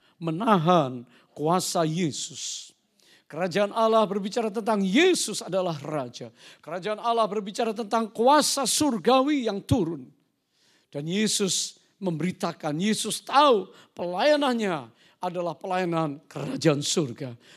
menahan kuasa Yesus. Kerajaan Allah berbicara tentang Yesus adalah raja. Kerajaan Allah berbicara tentang kuasa surgawi yang turun, dan Yesus memberitakan Yesus tahu pelayanannya adalah pelayanan Kerajaan Surga.